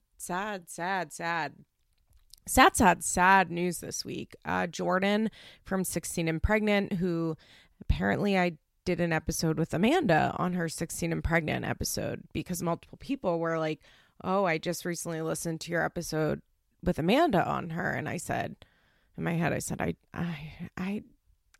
sad sad sad Sats had sad, sad news this week. Uh, Jordan from 16 and pregnant, who apparently I did an episode with Amanda on her 16 and pregnant episode because multiple people were like, "Oh, I just recently listened to your episode with Amanda on her." And I said in my head, "I said I, I, I,